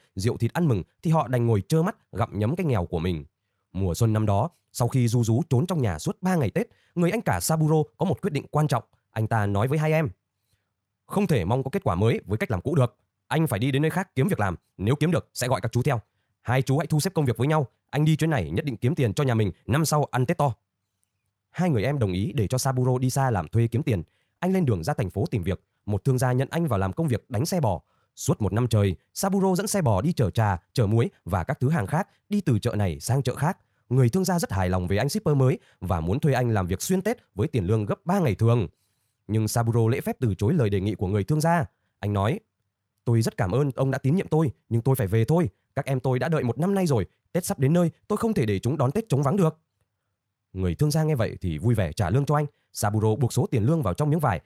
rượu thịt ăn mừng thì họ đành ngồi trơ mắt gặm nhấm cái nghèo của mình mùa xuân năm đó sau khi du rú trốn trong nhà suốt ba ngày tết Người anh cả Saburo có một quyết định quan trọng. Anh ta nói với hai em: "Không thể mong có kết quả mới với cách làm cũ được. Anh phải đi đến nơi khác kiếm việc làm, nếu kiếm được sẽ gọi các chú theo. Hai chú hãy thu xếp công việc với nhau, anh đi chuyến này nhất định kiếm tiền cho nhà mình, năm sau ăn Tết to." Hai người em đồng ý để cho Saburo đi xa làm thuê kiếm tiền. Anh lên đường ra thành phố tìm việc một thương gia nhận anh vào làm công việc đánh xe bò. Suốt một năm trời, Saburo dẫn xe bò đi chở trà, chở muối và các thứ hàng khác đi từ chợ này sang chợ khác. Người thương gia rất hài lòng về anh shipper mới và muốn thuê anh làm việc xuyên Tết với tiền lương gấp 3 ngày thường. Nhưng Saburo lễ phép từ chối lời đề nghị của người thương gia. Anh nói, tôi rất cảm ơn ông đã tín nhiệm tôi, nhưng tôi phải về thôi, các em tôi đã đợi một năm nay rồi, Tết sắp đến nơi, tôi không thể để chúng đón Tết trống vắng được." Người thương gia nghe vậy thì vui vẻ trả lương cho anh, Saburo buộc số tiền lương vào trong miếng vải